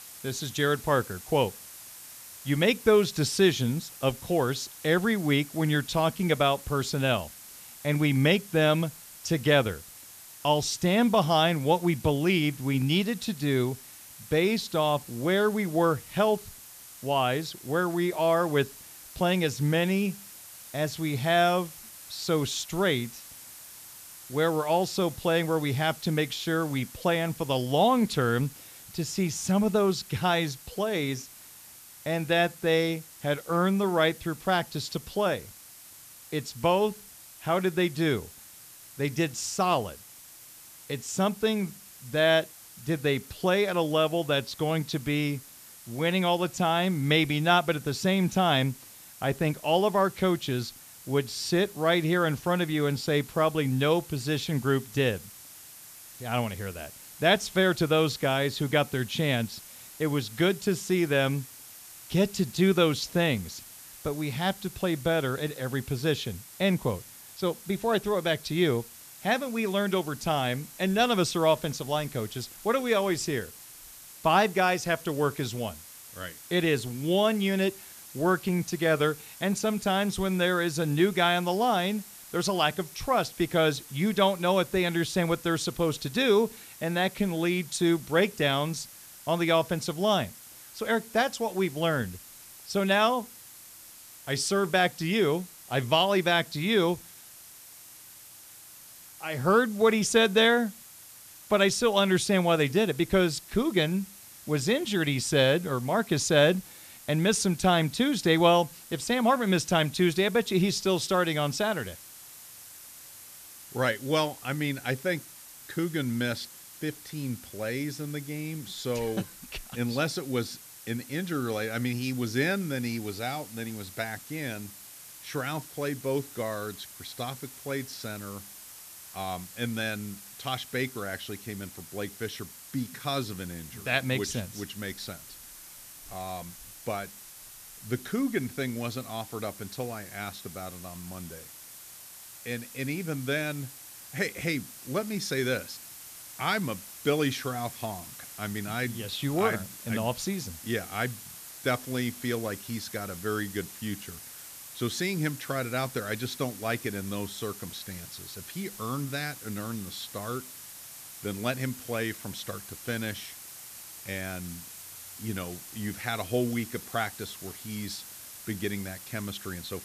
This is Jared Parker. Quote You make those decisions, of course, every week when you're talking about personnel, and we make them together. I'll stand behind what we believed we needed to do based off where we were health. Wise, where we are with playing as many as we have so straight, where we're also playing where we have to make sure we plan for the long term to see some of those guys' plays and that they had earned the right through practice to play. It's both how did they do? They did solid. It's something that did they play at a level that's going to be. Winning all the time? Maybe not. But at the same time, I think all of our coaches would sit right here in front of you and say, probably no position group did. See, I don't want to hear that. That's fair to those guys who got their chance. It was good to see them get to do those things, but we have to play better at every position. End quote. So before I throw it back to you, haven't we learned over time, and none of us are offensive line coaches, what do we always hear? Five guys have to work as one. Right. It is one unit working together. And sometimes when there is a new guy on the line, there's a lack of trust because you don't know if they understand what they're supposed to do. And that can lead to breakdowns on the offensive line. So, Eric, that's what we've learned. So now I serve back to you, I volley back to you. I heard what he said there, but I still understand why they did it because Coogan. Was injured, he said, or Marcus said, and missed some time Tuesday. Well, if Sam Hartman missed time Tuesday, I bet you he's still starting on Saturday. Right. Well, I mean, I think Coogan missed 15 plays in the game. So unless it was an injury related, I mean he was in, then he was out, and then he was back in. Shrouth played both guards, Kristoffic played center, um, and then Tosh Baker actually came in for Blake Fisher. Because of an injury, that makes which, sense. Which makes sense. Um, but the Coogan thing wasn't offered up until I asked about it on Monday, and and even then, hey hey, let me say this: I'm a Billy Shrouth honk. I mean, I yes, you were in I, the off season. Yeah, I definitely feel like he's got a very good future. So seeing him try it out there, I just don't like it in those circumstances. If he earned that and earned the start. Then let him play from start to finish. And you know, you've had a whole week of practice where he's been getting that chemistry and so